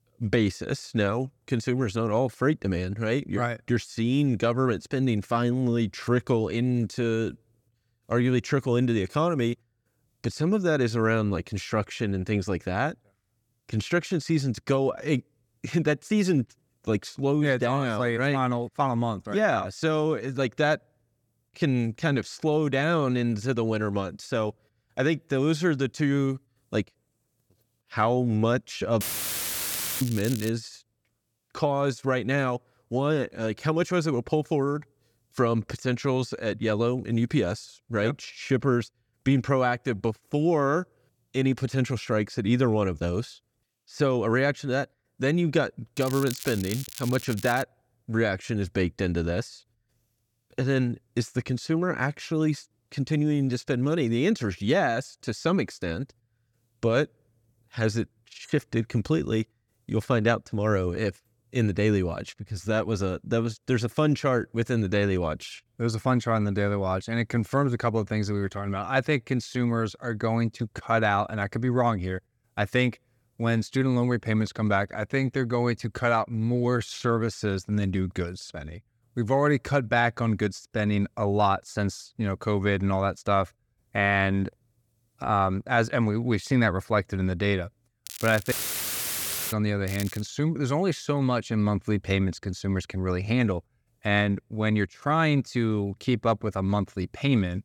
basis, no, consumers don't all freight demand, right? You're, right? you're seeing government spending finally trickle into arguably trickle into the economy, but some of that is around like construction and things like that. Construction seasons go uh, that season like slows yeah, it's down like right? final final month, right? Yeah. So it's like that can kind of slow down into the winter months. So I think those are the two like how much of a- Movement is caused right now. One, like how much was it will pull forward from potentials at Yellow and UPS, right? Yep. Shippers being proactive before any potential strikes at either one of those. So a reaction to that. Then you've got government spending. How much of that reaction is baked into this? And then is the consumer actually continuing to spend money? The answer is yes, to some extent. But has it shifted completely? you'll find out tomorrow if in the daily watch because that was a that was there's a fun chart within the daily watch there was a fun chart in the daily watch and it confirms a couple of things that we were talking about i think consumers are going to cut out and i could be wrong here i think when student loan repayments come back i think they're going to cut out more services than they do goods spending we've already cut back on goods spending a lot since you know covid and all that stuff and um as and we, we've seen that reflected in the data but i think on the other hand, consumer there's only so much in monthly payments consumers can really handle. And when you're trying to keep up with a monthly payment,